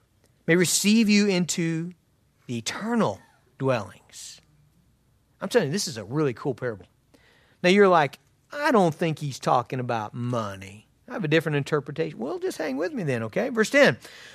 may receive you into the eternal dwellings. I'm telling you, this is a really cool parable. Now you're like, I don't think he's talking about money. I have a different interpretation. Well, just hang with me then, okay? Verse 10